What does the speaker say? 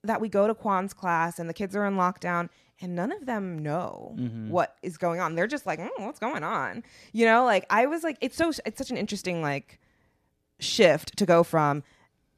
that we go to Kwan's class, and the kids are in lockdown and none of them know mm-hmm. what is going on. They're just like, Oh, what's going on? You know, like I was like, it's so, it's such an interesting, like shift to go from